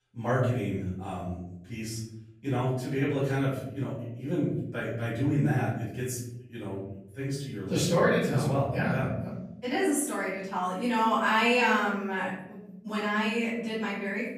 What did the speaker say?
marketing um, piece. You know, to be able to kind of, you know, even by, by doing that, it gets you know things to your list. a story to tell, as well, yeah, yeah, it is a story to tell. You know, I. um when I did my very